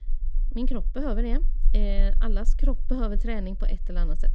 min kropp behöver det. Allas kropp behöver träning på ett eller annat